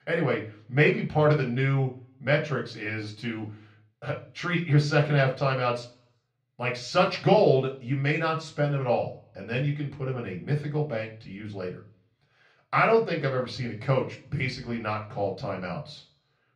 anyway maybe part of the new Metrics is to uh, treat your second half timeouts like such gold. You may not spend them at all, and then you can put them in a mythical bank to use later. I don't think I've ever seen a coach basically not call timeouts